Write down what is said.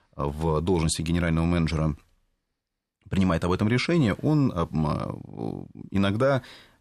в должности генерального менеджера, принимает об этом решение, он иногда